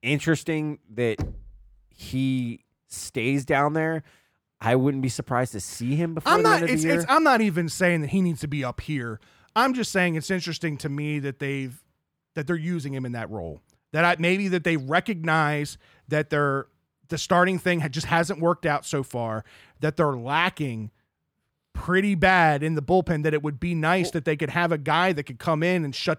interesting that he stays down there. I wouldn't be surprised to see him before i'm the not end of it's, the it's, year. It's, I'm not even saying that he needs to be up here. i'm just saying it's interesting to me that they've that they're using him in that role that I, maybe that they recognize that they're the starting thing just hasn't worked out so far that they're lacking pretty bad in the bullpen that it would be nice well, that they could have a guy that could come in and